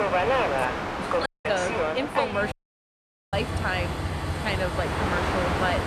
like a infomercial lifetime kind of like commercial, but